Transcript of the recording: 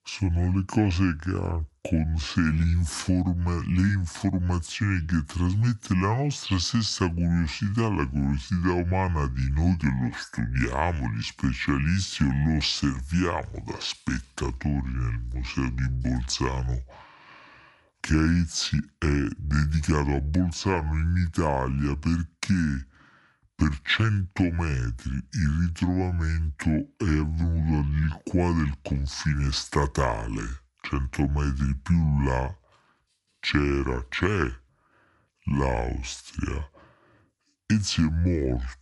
Sono le cose che ha con sé, le informazioni che trasmette la nostra stessa curiosità, la curiosità umana di noi che lo studiamo, gli specialisti o lo osserviamo da spettatori nel Museo di Bolzano, che è dedicato a Bolzano in Italia perché per 100 metri il ritrovamento è avvenuto al di qua del confine statale, 100 metri più là c'era, c'è l'Austria. Ezio è